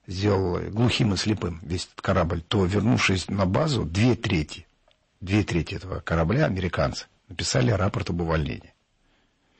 сделал глухим и слепым весь этот корабль, то, вернувшись на базу, две трети, две трети этого корабля, американцы, написали рапорт об